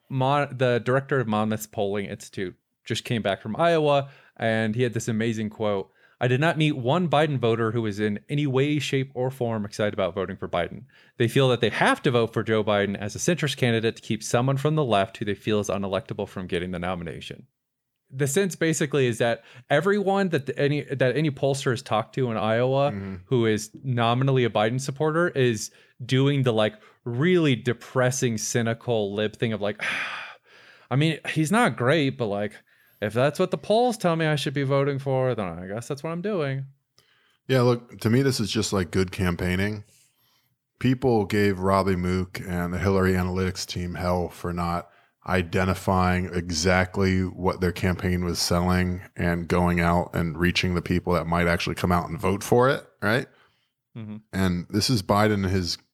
Mon- the director of Monmouth's Polling Institute just came back from Iowa and he had this amazing quote i did not meet one biden voter who was in any way shape or form excited about voting for biden they feel that they have to vote for joe biden as a centrist candidate to keep someone from the left who they feel is unelectable from getting the nomination the sense basically is that everyone that the, any that any pollster has talked to in iowa mm-hmm. who is nominally a biden supporter is doing the like really depressing cynical lib thing of like ah. i mean he's not great but like if that's what the polls tell me I should be voting for, then I guess that's what I'm doing. Yeah, look, to me, this is just like good campaigning. People gave Robbie Mook and the Hillary analytics team hell for not identifying exactly what their campaign was selling and going out and reaching the people that might actually come out and vote for it, right? Mm-hmm. And this is Biden and his